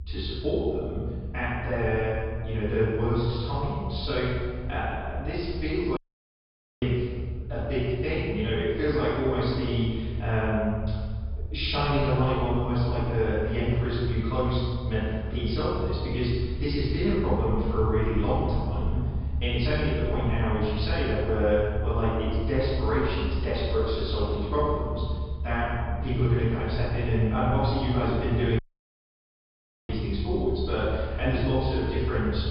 to support them at their you know their worst times. So uh, this feels like big a big thing. You know, it feels like almost the. Um, Shining a light on almost like the, the emperor's new clothes piece of this, because this has been a problem for a really long time, and it's only at the point now, as you say, that we're, we're like it's desperation, it's desperate to solve these problems that people are going to kind of step in, and, and obviously you guys have been doing these things forwards, but and there's lots of different